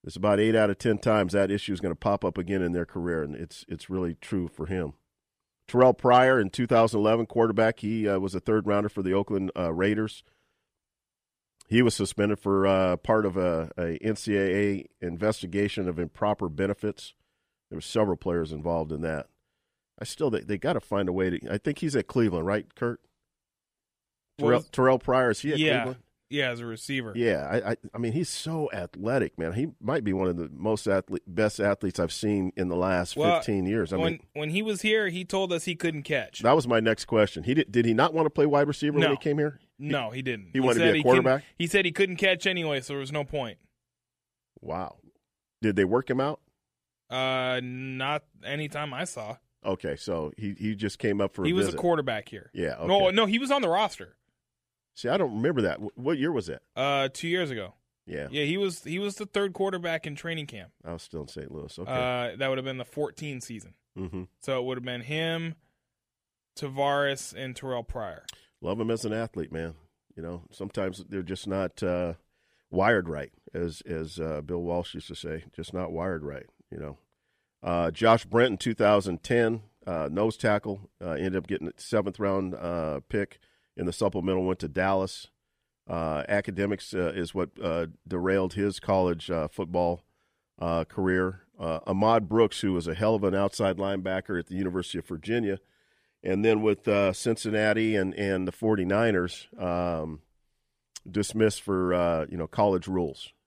it's about eight out of ten times that issue is going to pop up again in their career. And it's, it's really true for him. Terrell Pryor in 2011, quarterback. He uh, was a third rounder for the Oakland uh, Raiders. He was suspended for uh, part of a, a NCAA investigation of improper benefits. There were several players involved in that. I still, they, they got to find a way to. I think he's at Cleveland, right, Kurt? Terrell, well, Terrell Pryor is he at yeah. Cleveland? Yeah, as a receiver. Yeah, I, I I mean he's so athletic, man. He might be one of the most athlete, best athletes I've seen in the last well, fifteen years. I when, mean, when he was here, he told us he couldn't catch. That was my next question. He did? Did he not want to play wide receiver no. when he came here? He, no, he didn't. He, he wanted said to be a quarterback. He, can, he said he couldn't catch anyway, so there was no point. Wow. Did they work him out? Uh, not anytime I saw. Okay, so he he just came up for. He a He was visit. a quarterback here. Yeah. okay. Well, no, he was on the roster. See, I don't remember that. What year was it? Uh, two years ago. Yeah, yeah. He was he was the third quarterback in training camp. I was still in St. Louis. Okay, uh, that would have been the fourteen season. Mm-hmm. So it would have been him, Tavares, and Terrell Pryor. Love him as an athlete, man. You know, sometimes they're just not uh, wired right, as as uh, Bill Walsh used to say, just not wired right. You know, uh, Josh Brent in two thousand ten, uh, nose tackle, uh, ended up getting a seventh round uh, pick and the supplemental went to Dallas. Uh, academics uh, is what uh, derailed his college uh, football uh, career. Uh, Ahmad Brooks, who was a hell of an outside linebacker at the University of Virginia, and then with uh, Cincinnati and, and the 49ers, um, dismissed for uh, you know, college rules,